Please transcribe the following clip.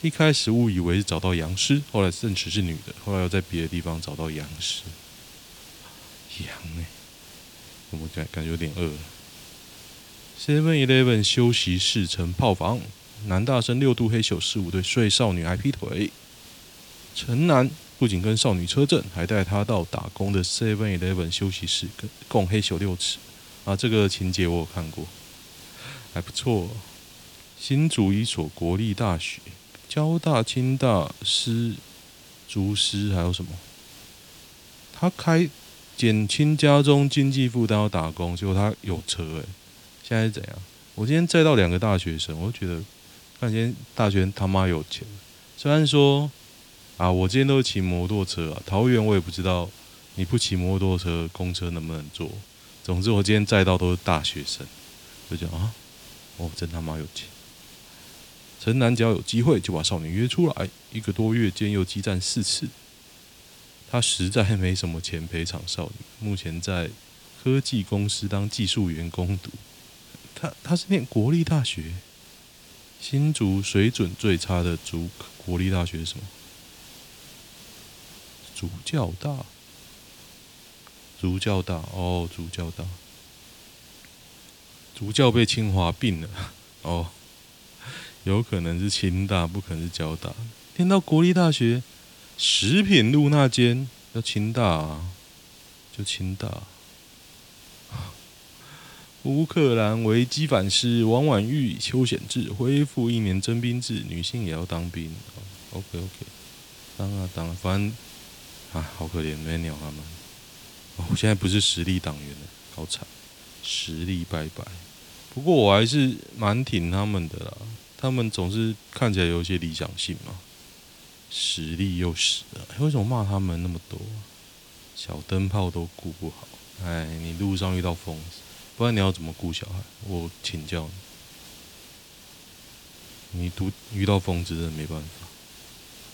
。一开始误以为是找到羊尸，后来证实是女的，后来又在别的地方找到羊尸。羊呢、欸？我感感觉有点饿了。Seven Eleven 休息室成炮房。男大生六度黑修十五对睡少女还劈腿，城南不仅跟少女车震，还带她到打工的 Seven Eleven 休息室共共黑修六次啊！这个情节我有看过，还不错。新竹一所国立大学，交大、清大、师、竹师还有什么？他开减轻家中经济负担要打工，结果他有车诶、欸，现在是怎样？我今天再到两个大学生，我就觉得。但大泉大泉他妈有钱，虽然说啊，我今天都是骑摩托车啊，桃园我也不知道，你不骑摩托车，公车能不能坐？总之我今天载到都是大学生，就讲啊，哦，真他妈有钱。城南只要有机会就把少女约出来，一个多月间又激战四次，他实在没什么钱赔偿少女，目前在科技公司当技术员攻读，他他是念国立大学。新竹水准最差的竹国立大学是什么？竹教大，竹教大哦，竹教大，竹教被清华并了哦，有可能是清大，不可能是交大。念到国立大学，食品路那间叫清大啊，就清大。乌克兰危机反思：王婉玉、邱显志恢复一年征兵制，女性也要当兵。Oh, OK OK，当啊当啊，反正啊，好可怜，没鸟他们。Oh, 我现在不是实力党员呢，好惨，实力拜拜。不过我还是蛮挺他们的啦，他们总是看起来有些理想性嘛。实力又死了，欸、为什么骂他们那么多啊？小灯泡都顾不好，哎，你路上遇到疯子。不然你要怎么雇小孩？我请教你。你读遇到疯子真的没办法